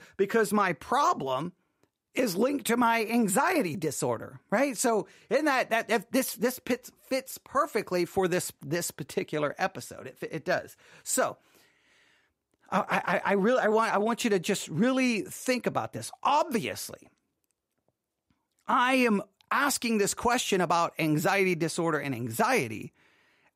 because my problem... Is linked to my anxiety disorder, right? So in that, that, if this, this fits, fits perfectly for this, this particular episode, it, it does. So I, I, I really, I want, I want you to just really think about this. Obviously, I am asking this question about anxiety disorder and anxiety.